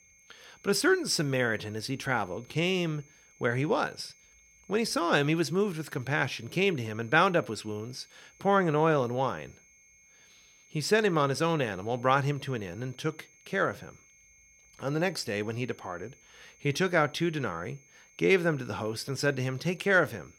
But a certain Samaritan, as he travelled, came where he was. When he saw him, he was moved with compassion, came to him, and bound up his wounds, pouring in oil and wine. He sent him on his own animal, brought him to an inn, and took care of him. On the next day, when he departed, he took out two denarii, gave them to the host, and said to him, Take care of him.